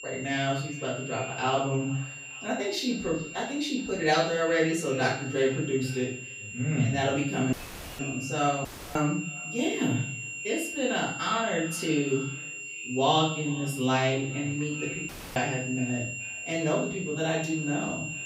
right now. She's about to drop an album, and I think she pro- I think she put it out there already. So Dr. Dre produced it, mm. and that'll be coming soon. So um, yeah, it's been an honor to walk in this light and meet the people I have met and know the people that I do know.